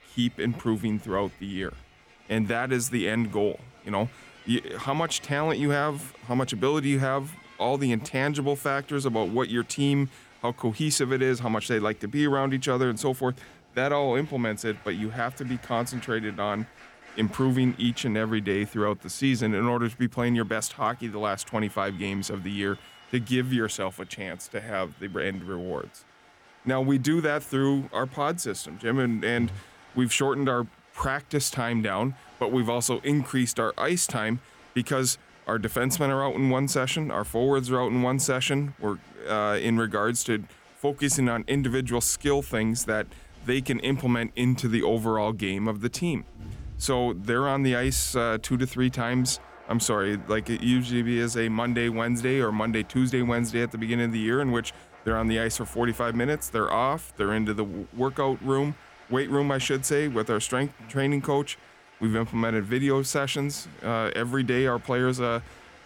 keep improving throughout the year, and that is the end goal. You know, you, how much talent you have, how much ability you have. All the intangible factors about what your team, how cohesive it is, how much they like to be around each other, and so forth, that all implements it. But you have to be concentrated on improving each and every day throughout the season in order to be playing your best hockey the last 25 games of the year to give yourself a chance to have the end rewards. Now, we do that through our pod system, Jim, and, and we've shortened our practice time down, but we've also increased our ice time because. Our defensemen are out in one session. Our forwards are out in one session We're, uh, in regards to focusing on individual skill things that they can implement into the overall game of the team. So they're on the ice uh, two to three times. I'm sorry, like it usually is a Monday, Wednesday, or Monday, Tuesday, Wednesday at the beginning of the year, in which they're on the ice for 45 minutes. They're off, they're into the workout room, weight room, I should say, with our strength training coach. We've implemented video sessions uh, every day. Our players, uh, uh,